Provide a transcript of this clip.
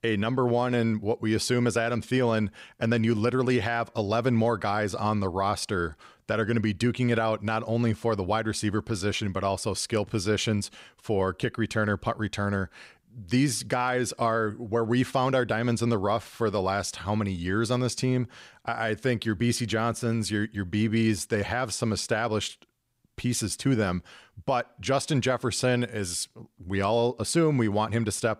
a number one and what we assume is Adam Thielen, and then you literally have eleven more guys on the roster that are going to be duking it out not only for the wide receiver position but also skill positions for kick returner, punt returner. These guys are where we found our diamonds in the rough for the last how many years on this team. I think your BC Johnsons, your your BBs, they have some established pieces to them but Justin Jefferson is we all assume we want him to step